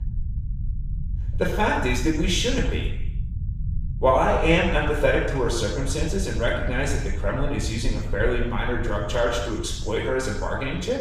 the fact is that we shouldn't be while i am empathetic to her circumstances and recognize that the kremlin is using a fairly minor drug charge to exploit her as a bargaining